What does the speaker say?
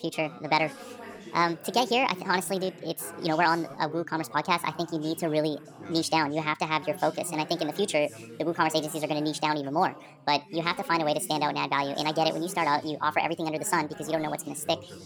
future, the better um to get here i th- honestly dude it's you know we're on a woocommerce podcast i think you need to really niche down you have to have your focus and i think in the future the woocommerce agencies are going to niche down even more but you have to find a way to stand out and add value and i get it when you start out you offer everything under the sun because you don't know what's going to stick